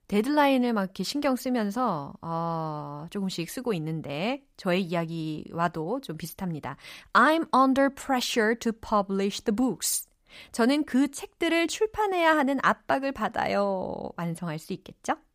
데드라인을 막 이렇게 신경 쓰면서 어~ 조금씩 쓰고 있는데 저의 이야기와도 좀 비슷합니다 (I'm under pressure to publish the books) 저는 그 책들을 출판해야 하는 압박을 받아요 완성할 수 있겠죠